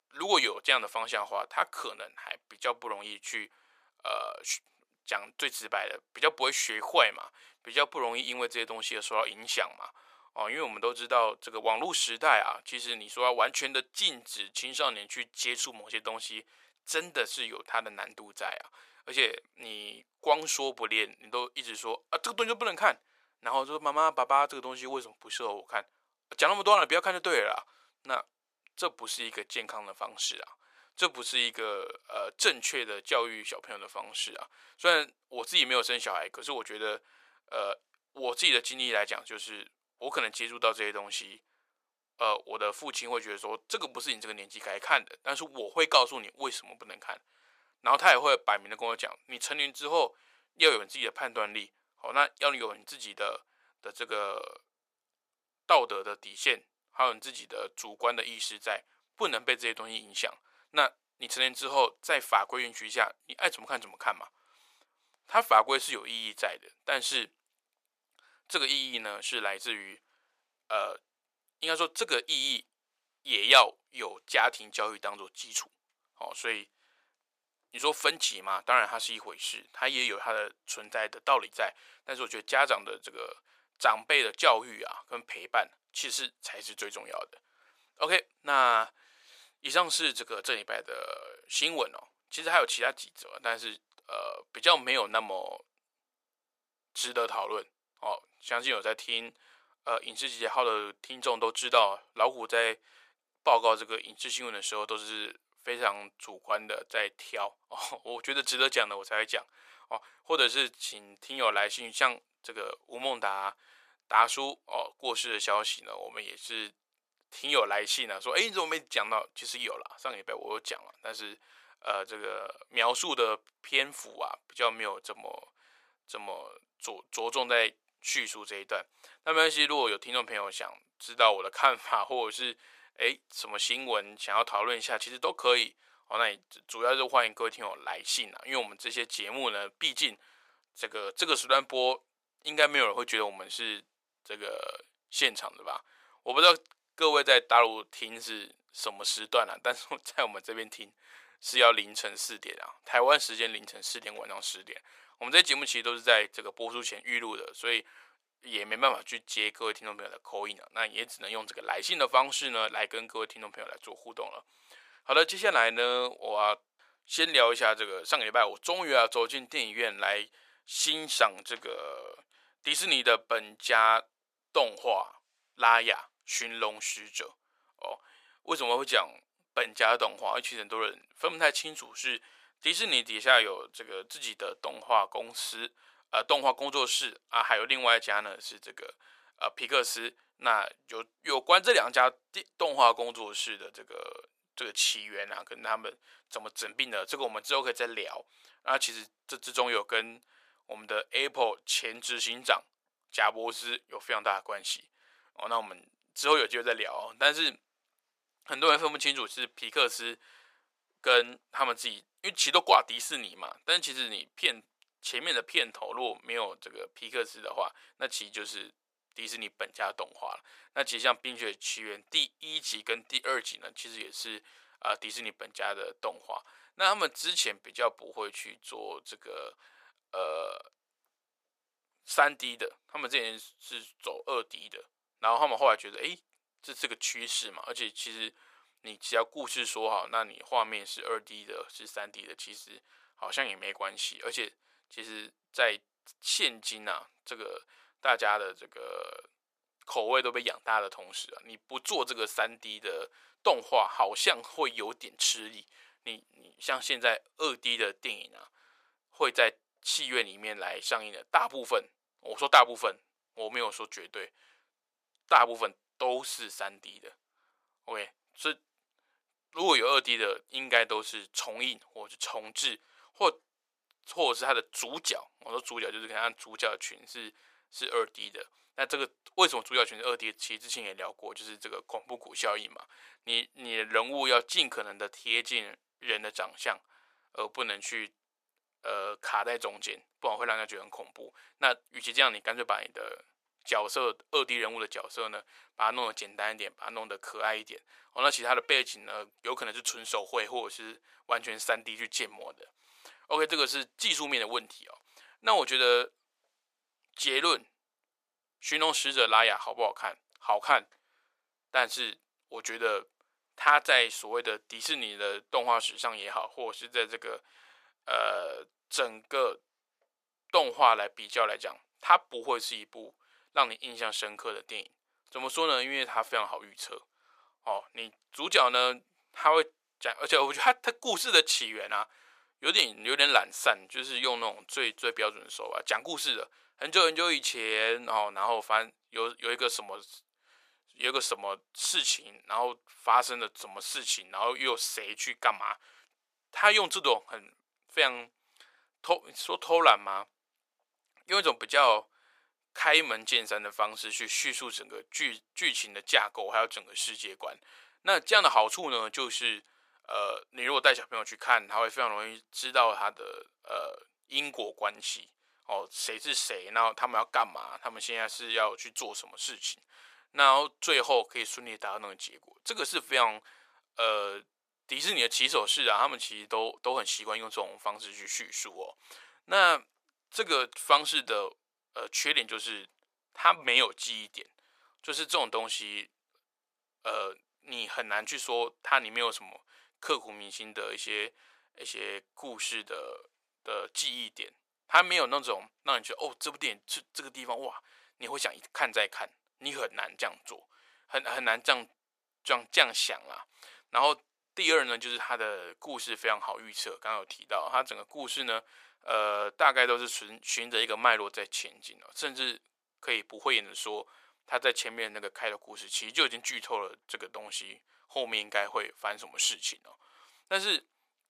如果有这样的方向的话，他可能还比较不容易去呃讲最直白的，比较不会学坏嘛，比较不容易因为这些东西而受到影响嘛。哦，因为我们都知道这个网络时代啊，其实你说要完全的禁止青少年去接触某些东西，真的是有它的难度在啊。而且你。光说不练，你都一直说啊，这个东西就不能看，然后说妈妈爸爸这个东西为什么不适合我看？讲那么多了、啊，不要看就对了啦。那这不是一个健康的方式啊，这不是一个呃正确的教育小朋友的方式啊。虽然我自己没有生小孩，可是我觉得呃，我自己的经历来讲，就是我可能接触到这些东西，呃，我的父亲会觉得说这个不是你这个年纪该看的，但是我会告诉你为什么不能看。然后他也会摆明的跟我讲：“你成年之后要有你自己的判断力，好，那要你有你自己的的这个道德的底线，还有你自己的主观的意识在，在不能被这些东西影响。那你成年之后，在法规允许下，你爱怎么看怎么看嘛？他法规是有意义在的，但是这个意义呢，是来自于呃，应该说这个意义也要有家庭教育当做基础，哦，所以。”你说分歧嘛，当然它是一回事，它也有它的存在的道理在。但是我觉得家长的这个长辈的教育啊，跟陪伴，其实才是最重要的。OK，那以上是这个这礼拜的新闻哦。其实还有其他几则，但是呃，比较没有那么值得讨论哦。相信有在听呃影视集结号的听众都知道，老虎在报告这个影视新闻的时候都是。非常主观的在挑哦，我觉得值得讲的我才会讲哦，或者是请听友来信，像这个吴孟达达叔哦过世的消息呢，我们也是听友来信呢、啊、说，诶、欸、你怎么没讲到？其实有了上个礼拜我有讲了，但是呃，这个描述的篇幅啊比较没有这么这么着着重在叙述这一段。那没关系，如果有听众朋友想知道我的看法，或者是。哎，什么新闻想要讨论一下，其实都可以。哦，那主要是欢迎各位听友来信啊，因为我们这些节目呢，毕竟这个这个时段播，应该没有人会觉得我们是这个现场的吧？我不知道各位在大陆听是什么时段啊，但是在我们这边听是要凌晨四点啊，台湾时间凌晨四点，晚上十点，我们这些节目其实都是在这个播出前预录的，所以。也没办法去接各位听众朋友的口音了，那也只能用这个来信的方式呢，来跟各位听众朋友来做互动了。好了，接下来呢，我要、啊、先聊一下这个上个礼拜我、啊，我终于要走进电影院来欣赏这个迪士尼的本家动画《拉雅寻龙使者》哦。为什么会讲本家动画？而且其实很多人分不太清楚，是迪士尼底下有这个自己的动画公司。呃，动画工作室啊，还有另外一家呢，是这个呃皮克斯。那有有关这两家电动画工作室的这个这个起源啊，跟他们怎么整病的，这个我们之后可以再聊。那其实这之中有跟我们的 Apple 前执行长贾伯斯有非常大的关系哦。那我们之后有机会再聊、哦。但是很多人分不清楚是皮克斯跟他们自己，因为其实都挂迪士尼嘛。但是其实你骗。前面的片头如果没有这个皮克斯的话，那其实就是迪士尼本家动画了。那其实像《冰雪奇缘》第一集跟第二集呢，其实也是啊、呃、迪士尼本家的动画。那他们之前比较不会去做这个呃三 D 的，他们之前是走二 D 的。然后他们后来觉得，诶、欸，这是个趋势嘛。而且其实你只要故事说好，那你画面是二 D 的，是三 D 的，其实好像也没关系。而且其实，在现今啊，这个大家的这个口味都被养大的同时啊，你不做这个三 D 的动画，好像会有点吃力。你你像现在二 D 的电影啊，会在戏院里面来上映的，大部分，我说大部分，我没有说绝对，大部分都是三 D 的。OK，这如果有二 D 的，应该都是重映或者是重置。或者是它的主角，我说主角就是跟它主角的群是是二 D 的。那这个为什么主角群是二 D？其实之前也聊过，就是这个恐怖谷效应嘛。你你的人物要尽可能的贴近人的长相，而不能去呃卡在中间，不然会让人家觉得很恐怖。那与其这样，你干脆把你的角色二 D 人物的角色呢，把它弄得简单一点，把它弄得可爱一点。哦，那其他的背景呢，有可能是纯手绘，或者是完全三 D 去建模的。OK，这个是技术面的问题哦、喔。那我觉得结论，《寻龙使者》拉雅好不好看？好看。但是我觉得他在所谓的迪士尼的动画史上也好，或者是在这个呃整个动画来比较来讲，它不会是一部让你印象深刻的电影。怎么说呢？因为它非常好预测。哦、喔，你主角呢，他会讲，而且我觉得他他故事的起源啊。有点有点懒散，就是用那种最最标准的手法讲故事的。很久很久以前，哦，然后反正有有一个什么，有一个什么事情，然后发生了什么事情，然后又谁去干嘛？他用这种很非常偷说偷懒吗？用一种比较开门见山的方式去叙述整个剧剧情的架构，还有整个世界观。那这样的好处呢，就是。呃，你如果带小朋友去看，他会非常容易知道他的呃因果关系哦，谁是谁，然后他们要干嘛，他们现在是要去做什么事情，然后最后可以顺利达到那个结果，这个是非常呃迪士尼的骑手是啊，他们其实都都很习惯用这种方式去叙述哦。那这个方式的呃缺点就是他没有记忆点，就是这种东西，呃，你很难去说它里面有什么。刻骨铭心的一些一些故事的的记忆点，它没有那种让你觉得哦，这部电影这这个地方哇，你会想一看再看，你很难这样做，很很难这样这样这样想啊。然后第二呢，就是它的故事非常好预测，刚刚有提到，它整个故事呢，呃，大概都是循循着一个脉络在前进啊、哦，甚至可以不会演的说，他在前面那个开的故事，其实就已经剧透了这个东西。后面应该会发生什么事情呢、喔？但是